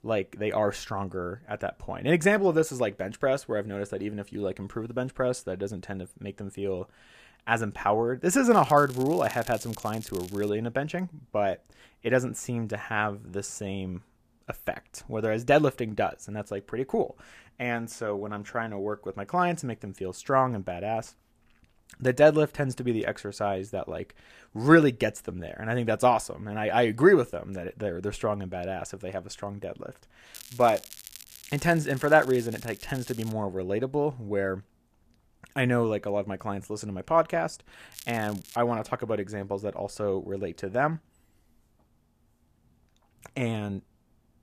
like they are stronger at that point. An example of this is like bench press, where I've noticed that even if you like improve the bench press, that doesn't tend to make them feel as empowered. This isn't a hard rule. I have had some clients who are really into benching, but it doesn't seem to have the same effect. Whereas deadlifting does, and that's like pretty cool. And so, when I'm trying to work with my clients and make them feel strong and badass, the deadlift tends to be the exercise that like really gets them there. And I think that's awesome. And I, I agree with them that they're they're strong and badass if they have a strong deadlift. But it tends, and for that reason, it like, tends to be more relatable. Where I know like a lot of my clients listen to my podcast, and I want to talk about examples that also relate to them. And